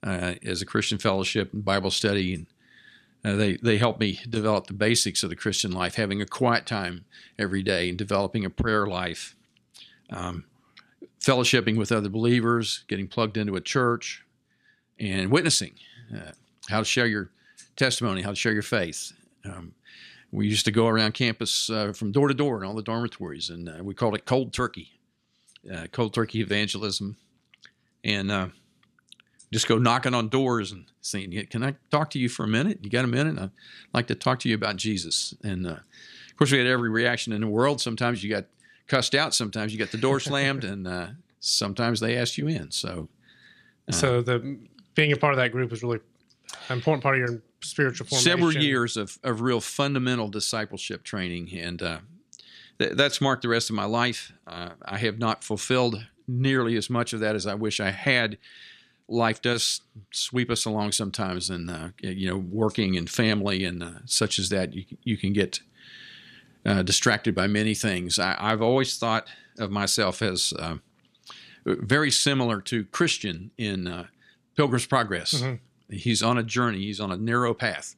uh, as a Christian fellowship and Bible study. And uh, they, they helped me develop the basics of the Christian life having a quiet time every day and developing a prayer life, um, fellowshipping with other believers, getting plugged into a church, and witnessing. Uh, how to share your testimony? How to share your faith? Um, we used to go around campus uh, from door to door in all the dormitories, and uh, we called it "cold turkey," uh, cold turkey evangelism, and uh, just go knocking on doors and saying, "Can I talk to you for a minute? You got a minute? I'd like to talk to you about Jesus." And uh, of course, we had every reaction in the world. Sometimes you got cussed out. Sometimes you got the door slammed. and uh, sometimes they asked you in. So, uh, so the being a part of that group was really an important part of your spiritual formation. several years of, of real fundamental discipleship training and uh, th- that's marked the rest of my life uh, I have not fulfilled nearly as much of that as I wish I had life does sweep us along sometimes and uh, you know working and family and uh, such as that you, you can get uh, distracted by many things I, I've always thought of myself as uh, very similar to Christian in uh, Pilgrim's Progress. Mm-hmm. He's on a journey. He's on a narrow path,